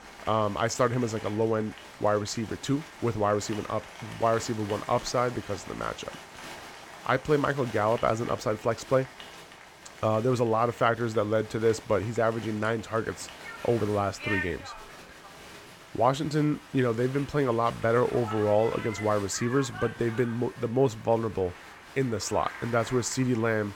Um, I start him as like a low end wide receiver two with wide receiver one upside because of the matchup. I play Michael Gallup as an upside flex play. Uh, there was a lot of factors that led to this, but he's averaging nine targets over the last three games. Washington, you know they've been playing a lot better overall against wide receivers, but they've been mo- the most vulnerable in the slot and that's where CeeDee lamb